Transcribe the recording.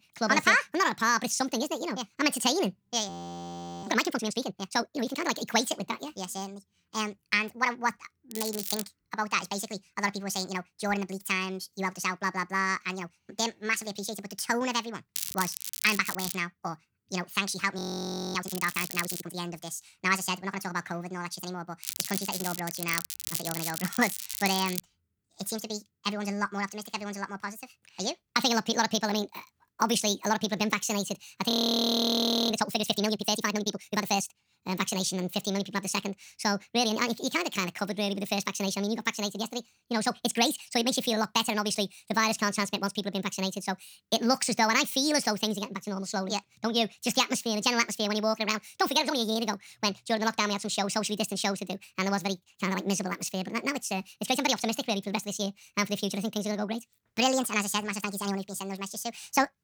Club on a par? Field. I'm not on a par, but it's something, isn't it? You know, yeah. I'm entertaining. Yeah, yeah. I've yeah. got a mic in front of me. I'm speaking. Yeah. So you know, you can kind of like equate it with that, yeah. Yeah, certainly. Um, and what what made me think about that is basically a lot of people were saying, you know, during the bleak times, you helped us out, blah blah blah, and you know, they are massively appreciated. But the tone of everyone was, "I'm back at work now," or you know, thanks, you helped me out in, in the dark times, but now we seem to be coming to the end of this. Now, as I said, we're not going to talk about COVID and all that shit anymore, but there's countries that you can go abroad to now. Not that you're going to go abroad, but um it seems to be everyone's a lot more optimistic. Everyone's a lot more positive. Are you? I think a lot, a lot of people, I mean, uh, obviously, a lot of people have been vaccinated. I think the total figure is 50 million, 35 million people who've had the first. Um, vaccination and 15 million people have the second, so really, and, and you kind of, kind of covered really with the first vaccination. I mean, you got vaccinated yesterday, you know, so it's great. So it makes you feel a lot better, and obviously, the virus can't transmit once people have been vaccinated. So it looks as though, and I feel as though things are getting back to normal slowly. Yeah, don't you? Just the atmosphere, the general atmosphere when you're walking around. Don't forget, it was only a year ago when during the lockdown we had some shows, socially distanced shows to do, and there was very kind of like miserable atmosphere. But now it's uh it's great. I'm very optimistic really for the rest of this year and for the future. I think things are going to go great. Brilliant. And as I said, a massive thank you to anyone who's been sending those messages to. So